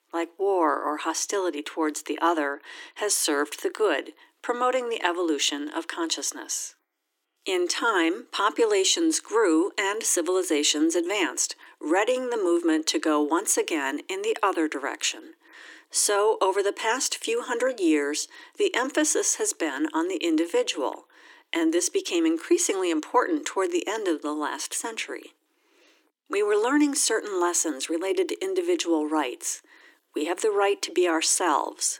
like war or hostility towards the other, has served the good, promoting the evolution of consciousness. In time, populations grew and civilizations advanced, readying the movement to go once again in the other direction. So, over the past few hundred years, the emphasis has been on the individual, and this became increasingly important toward the end of the last century. We were learning certain lessons related to individual rights. We have the right to be ourselves,